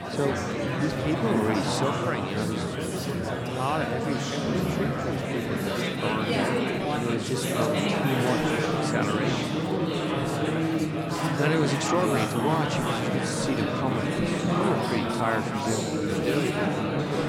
so these people were really suffering you know these a lot of every every retreat there was people that were just burned out and it was just from too much acceleration and it was extraordinary to watch because you could see them coming. Because we were pretty tired from doing what we were doing, but we weren't as